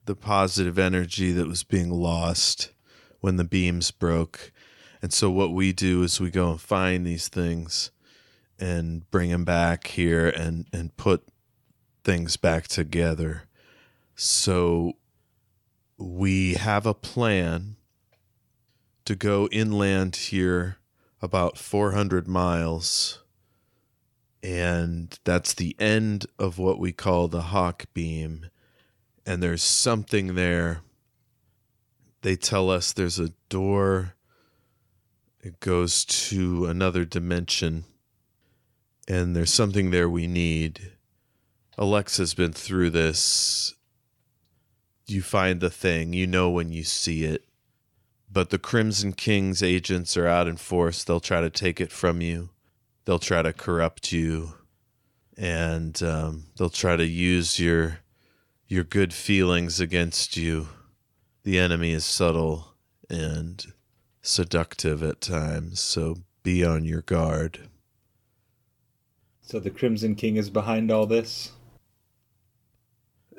the positive energy that was being lost when the beams broke and so what we do is we go and find these things and bring him back here and, and put things back together. So we have a plan to go inland here about four hundred miles and that's the end of what we call the hawk beam. And there's something there they tell us there's a door it goes to another dimension. And there's something there we need. Alex has been through this. You find the thing, you know when you see it. But the Crimson King's agents are out in force. They'll try to take it from you. They'll try to corrupt you, and um, they'll try to use your your good feelings against you. The enemy is subtle and seductive at times, so be on your guard. So the Crimson King is behind all this.